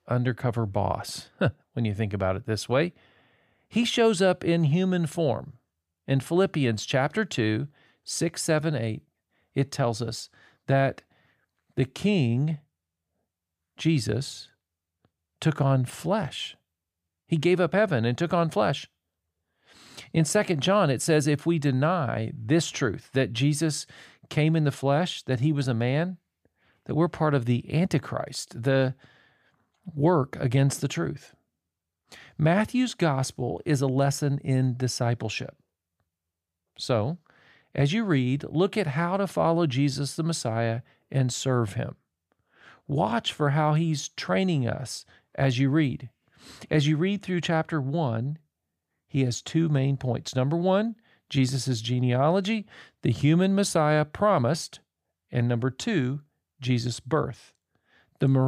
"undercover boss" when you think about it this way. he shows up in human form. in philippians chapter 2, 6, 7, 8, it tells us that the king, jesus, took on flesh. he gave up heaven and took on flesh. In 2 John, it says, if we deny this truth, that Jesus came in the flesh, that he was a man, that we're part of the Antichrist, the work against the truth. Matthew's gospel is a lesson in discipleship. So, as you read, look at how to follow Jesus the Messiah and serve him. Watch for how he's training us as you read. As you read through chapter 1, he has two main points. Number one, Jesus' genealogy, the human Messiah promised. And number two, Jesus' birth, the